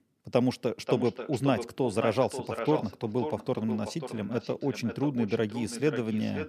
Потому что, чтобы узнать, кто заражался повторно, кто был повторным носителем, это очень трудные, дорогие исследования.